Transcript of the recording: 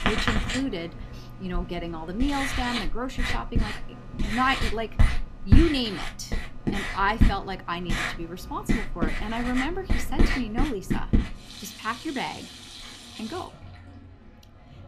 which included you know getting all the meals done the grocery shopping like not, like you name it and i felt like i needed to be responsible for it and i remember he said to me no lisa just pack your bag and go